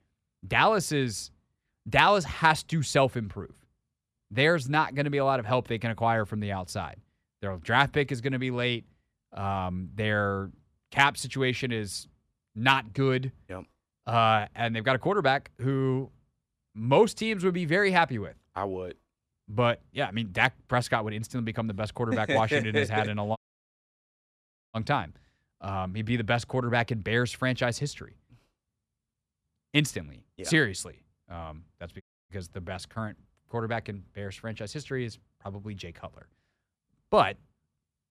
Dallas is, Dallas has to self improve. There's not going to be a lot of help they can acquire from the outside. Their draft pick is going to be late um their cap situation is not good. Yep. Uh and they've got a quarterback who most teams would be very happy with. I would. But yeah, I mean Dak Prescott would instantly become the best quarterback Washington has had in a long time. Um he'd be the best quarterback in Bears franchise history. Instantly. Yeah. Seriously. Um that's because the best current quarterback in Bears franchise history is probably Jay Cutler. But